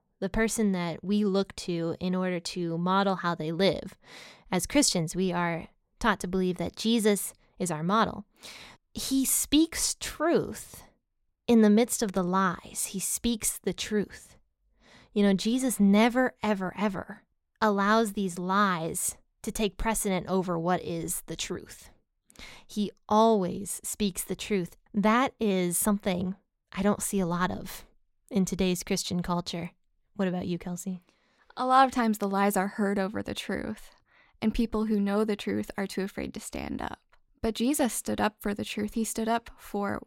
the person that we look to in order to model how they live as christians we are taught to believe that jesus is our model. He speaks truth in the midst of the lies. He speaks the truth. You know, Jesus never, ever, ever allows these lies to take precedent over what is the truth. He always speaks the truth. That is something I don't see a lot of in today's Christian culture. What about you, Kelsey? A lot of times the lies are heard over the truth, and people who know the truth are too afraid to stand up. But Jesus stood up for the truth. He stood up for